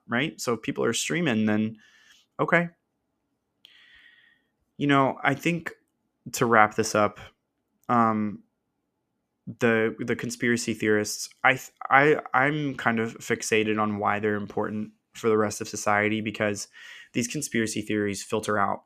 right so if people are streaming then okay you know i think to wrap this up um the the conspiracy theorists i i i'm kind of fixated on why they're important for the rest of society because these conspiracy theories filter out